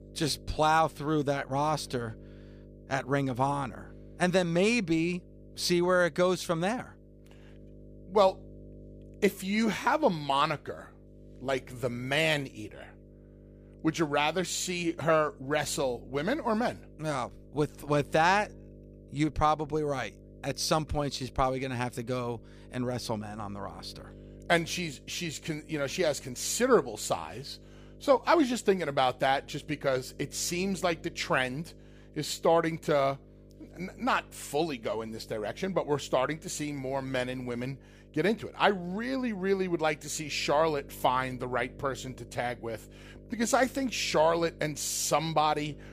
just plow through that roster at Ring of Honor. And then maybe see where it goes from there. Well, if you have a moniker like the Man Eater, would you rather see her wrestle women or men? No, with with that, you're probably right. At some point, she's probably going to have to go and wrestle men on the roster. And she's she's con, you know she has considerable size. So I was just thinking about that, just because it seems like the trend is starting to. Not fully go in this direction, but we're starting to see more men and women get into it. I really, really would like to see Charlotte find the right person to tag with because I think Charlotte and somebody